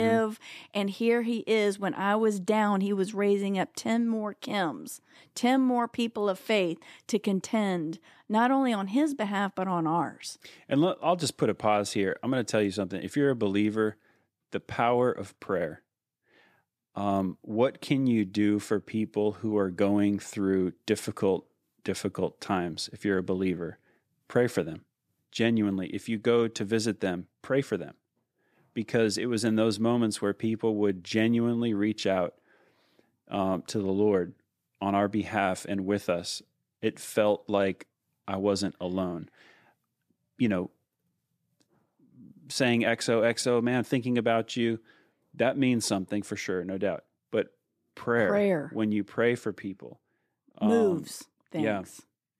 mm-hmm. and here he is when i was down he was raising up ten more kims ten more people of faith to contend. Not only on his behalf, but on ours. And l- I'll just put a pause here. I'm going to tell you something. If you're a believer, the power of prayer. Um, what can you do for people who are going through difficult, difficult times? If you're a believer, pray for them genuinely. If you go to visit them, pray for them. Because it was in those moments where people would genuinely reach out um, to the Lord on our behalf and with us. It felt like I wasn't alone. You know, saying XOXO, man, thinking about you, that means something for sure, no doubt. But prayer, prayer when you pray for people, moves um, things. Yeah,